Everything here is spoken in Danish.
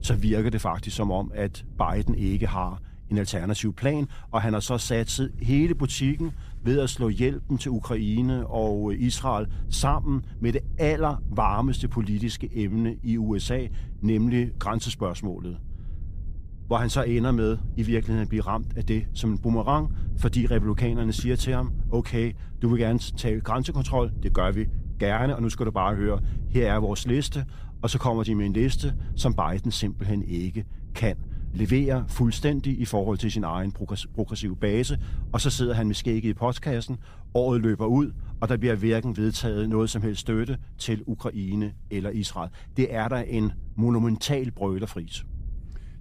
så virker det faktisk som om, at Biden ikke har en alternativ plan, og han har så sat hele butikken ved at slå hjælpen til Ukraine og Israel sammen med det allervarmeste politiske emne i USA, nemlig grænsespørgsmålet hvor han så ender med i virkeligheden at blive ramt af det som en boomerang, fordi republikanerne siger til ham, okay, du vil gerne tage grænsekontrol, det gør vi gerne, og nu skal du bare høre, her er vores liste, og så kommer de med en liste, som Biden simpelthen ikke kan leverer fuldstændig i forhold til sin egen progressive base, og så sidder han med skæg i postkassen, året løber ud, og der bliver hverken vedtaget noget som helst støtte til Ukraine eller Israel. Det er der en monumental brødre